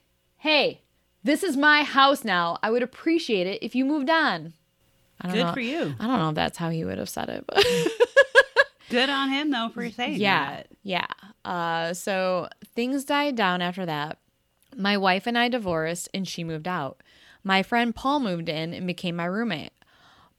Hey, this is my house now. I would appreciate it if you moved on. I don't Good know. for you. I don't know if that's how he would have said it. But Good on him, though, for saying yeah, that. Yeah. Yeah. Uh, so things died down after that. My wife and I divorced and she moved out. My friend Paul moved in and became my roommate.